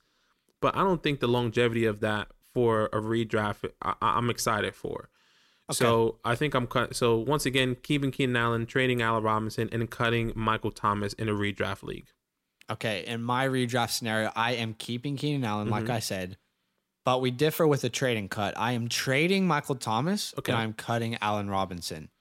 But I don't think the longevity of that for a redraft. I, I'm excited for. Okay. So I think I'm cut. So once again, keeping Keenan Allen, trading Allen Robinson, and cutting Michael Thomas in a redraft league. Okay, in my redraft scenario, I am keeping Keenan Allen. Mm-hmm. Like I said. But we differ with the trading cut. I am trading Michael Thomas okay. and I'm cutting Allen Robinson.